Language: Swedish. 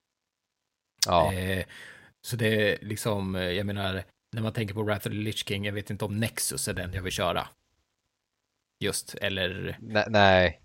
Ja eh, Så det är liksom, jag menar, när man tänker på Wrath of the Lich King jag vet inte om Nexus är den jag vill köra. Just, eller... Nej,